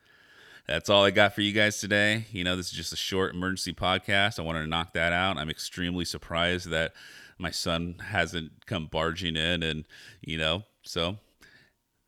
That's all I got for you guys today. You know, this is just a short emergency podcast. I wanted to knock that out. I'm extremely surprised that my son hasn't come barging in and, you know, so